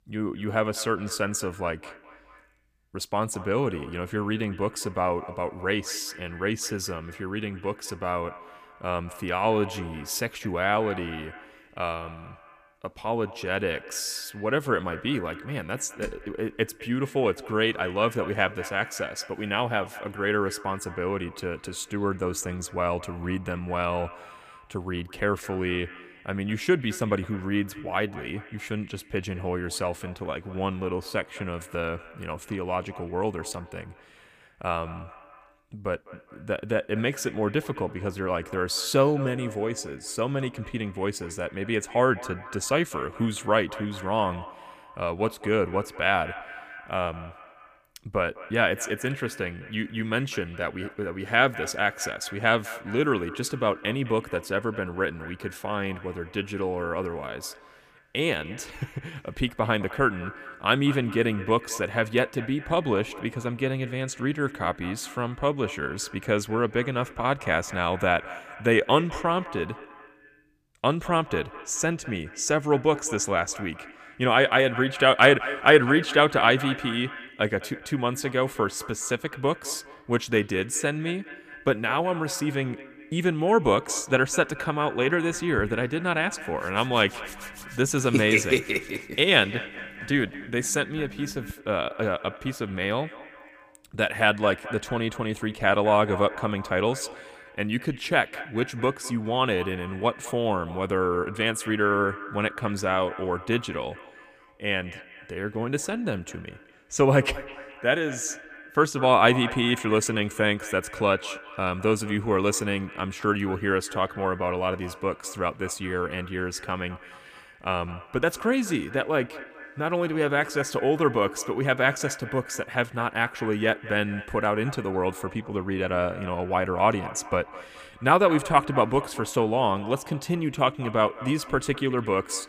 you you have a certain sense of like responsibility. You know, if you're reading books about about race and racism, if you're reading books about um theology, sexuality, um, apologetics whatever it might be like man that's it's beautiful it's great i love that we have this access but we now have a greater responsibility to to steward those things well to read them well to read carefully i mean you should be somebody who reads widely you shouldn't just pigeonhole yourself into like one little section of the you know theological world or something um but that, that it makes it more difficult because you're like there are so many voices so many competing voices that maybe it's hard to decipher who's right who's wrong uh, what's good what's bad um, but yeah it's it's interesting you you mentioned that we that we have this access we have literally just about any book that's ever been written we could find whether digital or otherwise and a peek behind the curtain, I'm even getting books that have yet to be published because I'm getting advanced reader copies from publishers because we're a big enough podcast now that they unprompted unprompted sent me several books this last week. You know, I, I had reached out I had I had reached out to IVP like a two two months ago for specific books, which they did send me, but now I'm receiving even more books that are set to come out later this year that i did not ask for and i'm like this is amazing and dude they sent me a piece of uh, a piece of mail that had like the 2023 catalog of upcoming titles and you could check which books you wanted and in what form whether advanced reader when it comes out or digital and they are going to send them to me so like that is First of all, IVP, if you're listening, thanks. That's clutch. Um, those of you who are listening, I'm sure you will hear us talk more about a lot of these books throughout this year and years coming. Um, but that's crazy that, like, not only do we have access to older books, but we have access to books that have not actually yet been put out into the world for people to read at a you know a wider audience. But now that we've talked about books for so long, let's continue talking about these particular books